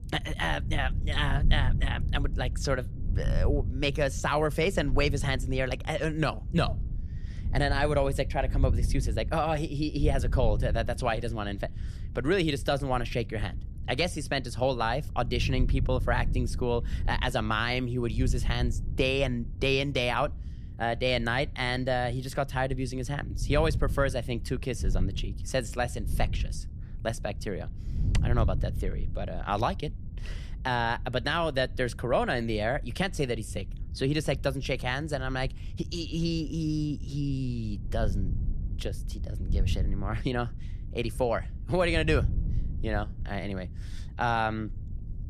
Uh, uh, uh, uh, uh, uh, and would like sort of uh, make a sour face and wave his hands in the air, like, uh, uh, no, no. And then I would always like try to come up with excuses like, oh he he has a cold, that's why he doesn't want to infect, but really, he just doesn't want to shake your hand. I guess he spent his whole life auditioning people for acting school uh, as a mime. He would use his hands day and day and day out uh, day and night, and uh, he just got tired of using his hands. He always prefers, I think, two kisses on the cheek. He says it's less infectious, less bacteria. I don't know about that theory, but uh, I like it. Uh, but now that there's Corona in the air, you can't say that he's sick. So he just like doesn't shake hands, and I'm like, he he, he-, he doesn't just he doesn't give a shit anymore. You know, eighty four. What are you gonna do? You know. Uh, anyway, um,